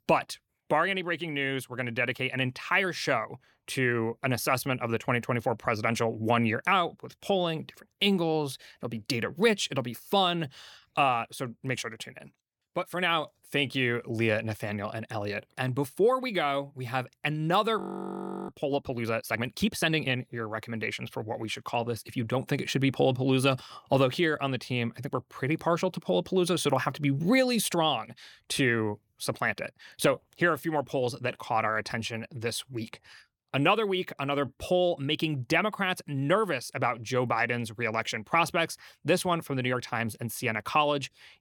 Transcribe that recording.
But barring any breaking news, we're going to dedicate an entire show to an assessment of the 2024 presidential one year out with polling, different angles. It'll be data rich, it'll be fun. Uh, so make sure to tune in but for now thank you leah nathaniel and elliot and before we go we have another polapalooza segment keep sending in your recommendations for what we should call this if you don't think it should be polapalooza although here on the team i think we're pretty partial to polapalooza so it'll have to be really strong to supplant it so here are a few more polls that caught our attention this week Another week, another poll making Democrats nervous about Joe Biden's re-election prospects. This one from the New York Times and Siena College.